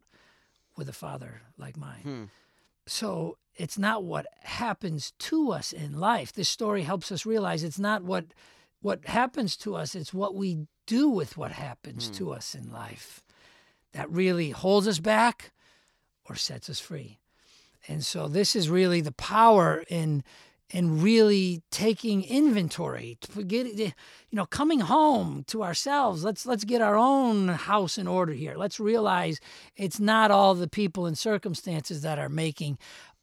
with a father like mine hmm. so it's not what happens to us in life this story helps us realize it's not what what happens to us it's what we do with what happens hmm. to us in life that really holds us back or sets us free and so this is really the power in and really, taking inventory, you know, coming home to ourselves. Let's let's get our own house in order here. Let's realize it's not all the people and circumstances that are making